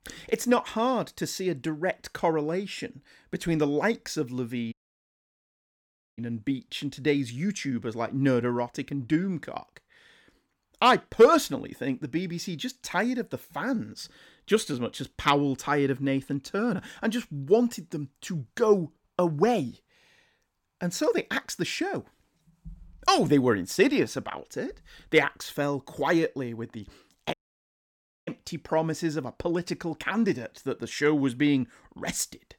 It's not hard to see a direct correlation between the likes of Levine and Beach and today's YouTubers like Nerd Erotic and Doomcock. I personally think the BBC just tired of the fans, just as much as Powell tired of Nathan Turner, and just wanted them to go away. And so they axed the show. Oh, they were insidious about it. The axe fell quietly with the empty promises of a political candidate that the show was being rested,